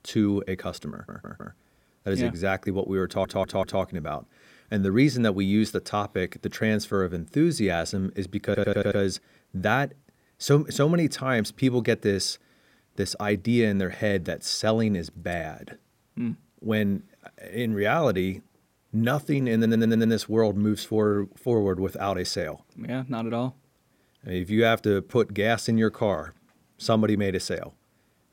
to a customer. That is yeah. exactly what we were talking about. And the reason that we use the topic, the transfer of enthusiasm, is because that so, so many times people get this, this idea in their head that selling is bad. Mm. When in reality, nothing in this world moves for, forward without a sale. Yeah, not at all. If you have to put gas in your car, Somebody made a sale.